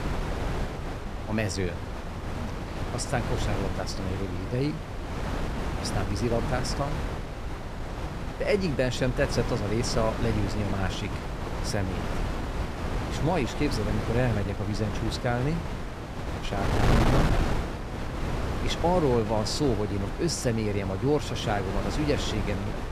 a mezőn. Aztán kosárlabdáztam egy rövid ideig, aztán vízilabdáztam, de egyikben sem tetszett az a része a legyőzni a másik személyt. És ma is képzeld, amikor elmegyek a vizen csúszkálni, a sárkányommal, és arról van szó, hogy én ott összemérjem a gyorsaságomat, az ügyességemet